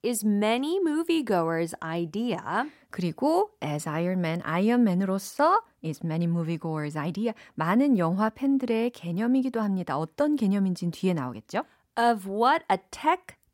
(is many moviegoers idea) 그리고 (as iron man) (iron man) 으로서 (is many moviegoers idea) 많은 영화 팬들의 개념이기도 합니다 어떤 개념인지는 뒤에 나오겠죠 (of what a tech